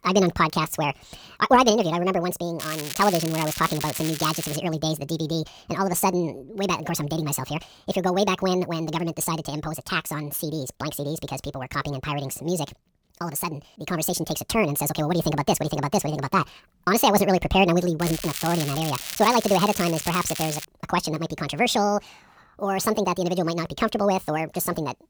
uh, I've been on podcasts where where I've been interviewed. I remember once being on television where I was talking about some new gadgets. It was the early days of the DVD, and all of a sudden, way back—of course, I'm dating myself here. If you go way back when, when the government decided to impose a tax on CDs, blank CDs, because people were copying and pirating some music. All of a sudden, the conversation takes a turn and says, Okay, well, what do you think about this? What do you think about this? What do you think about that? Honestly, I wasn't really prepared and I really wasn't an authority in that area. So, what I like to do ahead of time is perhaps if there's a, a question that might be controversial or something that the individual might not be comfortable with or just something that